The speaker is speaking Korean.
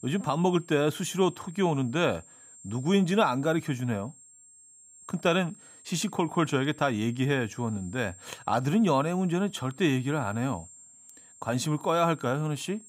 요즘 밥 먹을 때 수시로 톡이 오는데 누구인지는 안가르켜 주네요. 큰 딸은 시시콜콜 저에게 다 얘기해 주었는데 아들은 연애 문제는 절대 얘기를 안 해요. 관심을 꺼야 할까요, 현우 씨?